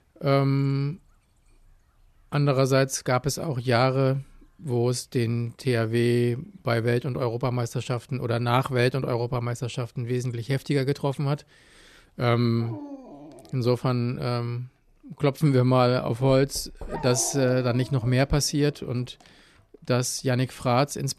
Ähm, andererseits gab es auch Jahre, wo es den THW bei Welt- und Europameisterschaften oder nach Welt- und Europameisterschaften wesentlich heftiger getroffen hat. Ähm, insofern ähm, klopfen wir mal auf Holz, dass äh, da nicht noch mehr passiert und dass Yannick Fratz